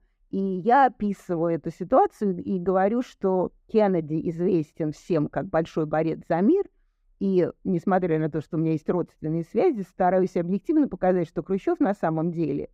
и я описываю эту ситуацию и говорю что Кеннеди известен всем как большой борец за мир и несмотря на то что у меня есть родственные связи стараюсь объективно показать что Хрущев на самом деле